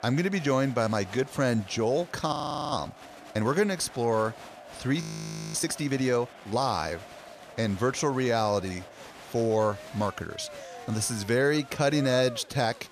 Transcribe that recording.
I'm going to be joined by my good friend Joel Com and we're going to explore 360 video live and virtual reality for marketers. Now this is very cutting edge tech